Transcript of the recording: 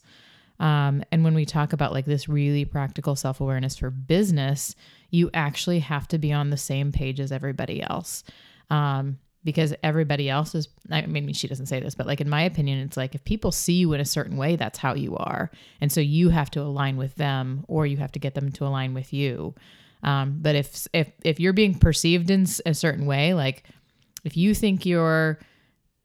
Um, and when we talk about like this really practical self awareness for business, you actually have to be on the same page as everybody else. Um, because everybody else is—I mean, she doesn't say this, but like in my opinion, it's like if people see you in a certain way, that's how you are, and so you have to align with them, or you have to get them to align with you. Um, but if if if you're being perceived in a certain way, like if you think you're, uh,